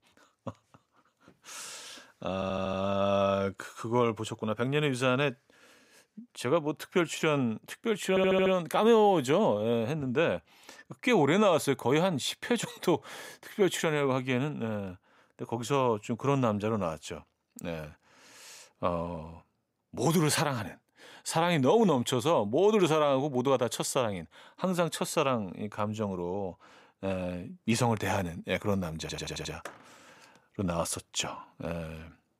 아 그걸 보셨구나 백년의 유산에 제가 뭐 특별 출연, 특별 출연 까메오죠 예, 했는데, 꽤 오래 나왔어요. 거의 한 10회 정도 특별 출연이라고 하기에는, 예. 근데 거기서 좀 그런 남자로 나왔죠. 네. 예, 어, 모두를 사랑하는. 사랑이 너무 넘쳐서 모두를 사랑하고 모두가 다 첫사랑인, 항상 첫사랑이 감정으로, 예, 이성을 대하는, 예, 그런 남자로 나왔었죠. 예.